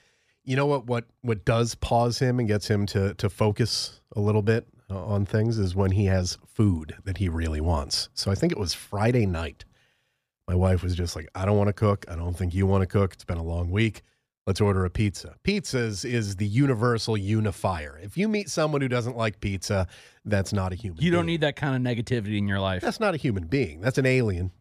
you know what what what does pause him and gets him to to focus a little bit on things is when he has food that he really wants so i think it was friday night my wife was just like i don't want to cook i don't think you want to cook it's been a long week Let's order a pizza. Pizzas is the universal unifier. If you meet someone who doesn't like pizza, that's not a human. You being. don't need that kind of negativity in your life. That's not a human being. That's an alien